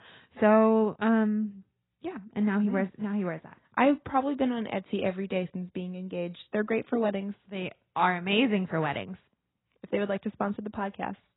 so um yeah and now he nice. wears now he wears that i've probably been on etsy every day since being engaged they're great for weddings they are amazing for weddings if they would like to sponsor the podcast